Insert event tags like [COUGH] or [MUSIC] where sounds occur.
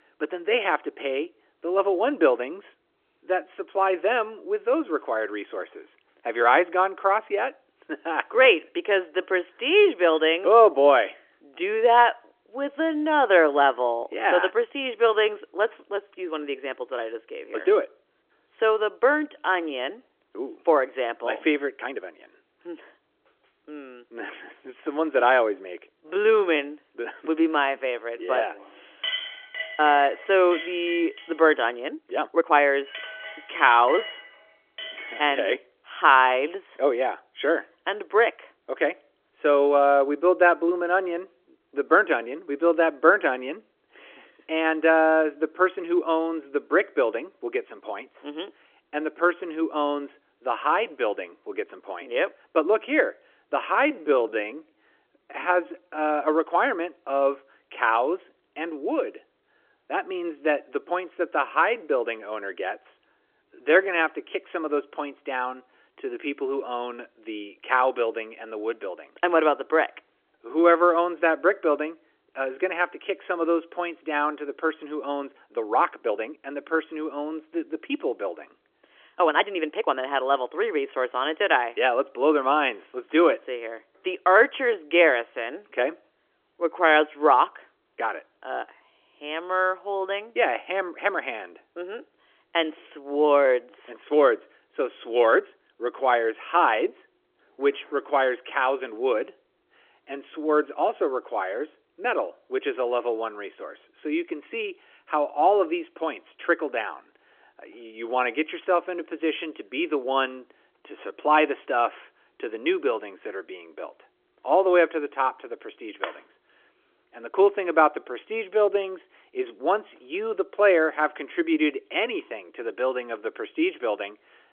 but then they have to pay the level one buildings that supply them with those required resources. Have your eyes gone cross yet? [LAUGHS] great because the prestige buildings oh boy do that with another level yeah so the prestige buildings let's let's use one of the examples that I just gave here. let's do it so the burnt onion Ooh, for example my favorite kind of onion [LAUGHS] mm. [LAUGHS] it's the ones that I always make blooming [LAUGHS] would be my favorite yeah. but uh so the the burnt onion yeah requires cows [LAUGHS] and Okay hides oh yeah sure and brick okay so uh we build that blooming onion the burnt onion we build that burnt onion [LAUGHS] and uh the person who owns the brick building will get some points mm-hmm. and the person who owns the hide building will get some points Yep. but look here the hide building has uh, a requirement of cows and wood that means that the points that the hide building owner gets they're going to have to kick some of those points down to the people who own the cow building and the wood building. And what about the brick? Whoever owns that brick building uh, is going to have to kick some of those points down to the person who owns the rock building and the person who owns the, the people building. Oh, and I didn't even pick one that had a level three resource on it, did I? Yeah, let's blow their minds. Let's do it. Let's see here. The Archer's Garrison. Okay. Requires rock. Got it. Uh, hammer holding? Yeah, ham- hammer hand. Mm hmm. And swords. And swords. So swords requires hides, which requires cows and wood. And swords also requires metal, which is a level one resource. So you can see how all of these points trickle down. You want to get yourself in a position to be the one to supply the stuff to the new buildings that are being built, all the way up to the top to the prestige buildings. And the cool thing about the prestige buildings is once you, the player, have contributed anything to the building of the prestige building,